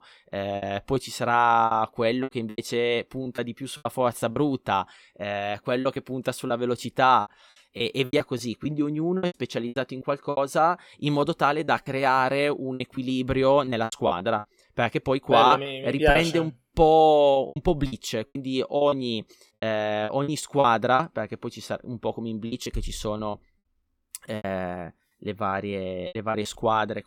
eh, poi ci sarà quello che invece punta di più sulla forza brutta, eh, quello che punta sulla velocità e, e via così, quindi ognuno è specializzato in qualcosa in modo tale da creare un equilibrio nella squadra, perché poi qua Bello, mi, mi riprende piace. un un po' Bleach, quindi ogni, eh, ogni squadra, perché poi ci sarà un po' come in Bleach che ci sono eh, le, varie, le varie squadre